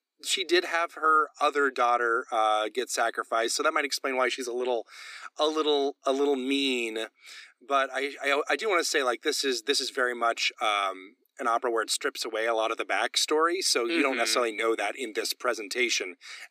She did have her other daughter, uh, get sacrificed, so that might explain why she's a little, a little, a little mean. But I, I, I do want to say like this is this is very much um, an opera where it strips away a lot of the backstory, so you mm-hmm. don't necessarily know that in this presentation,